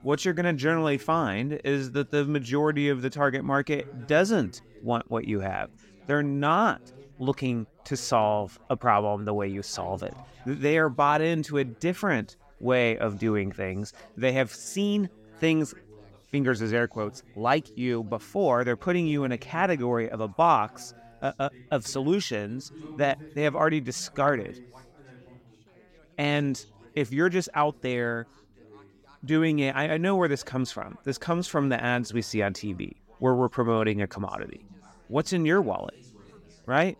what you're going to generally find is that the majority of the target market doesn't want what you have. They're not looking to solve a problem the way you solve it. They are bought into a different way of doing things. They have seen things, fingers as air quotes, like you before. They're putting you in a category of a box of solutions that they have already discarded. And if you're just out there, Doing it, I know where this comes from. This comes from the ads we see on TV, where we're promoting a commodity. What's in your wallet, right?